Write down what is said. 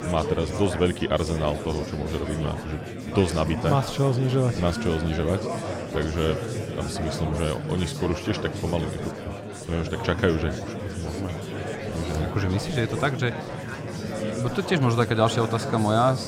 má teraz dosť veľký arzenál toho, čo môže robiť, má akože dosť nabité. Má z čoho znižovať. Má znižovať. Takže tam si myslím, že oni skôr už tiež tak pomaly, ako, už tak čakajú, že už, už môžeme. E, že... Akože myslíš, že je to tak, že... Bo to je tiež možno taká ďalšia otázka moja,